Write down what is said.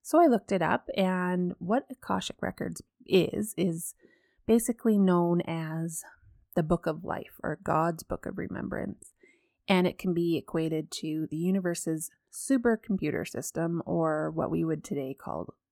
so i looked it up and what akashic records is is basically known as the book of life or god's book of remembrance and it can be equated to the universe's Supercomputer system, or what we would today call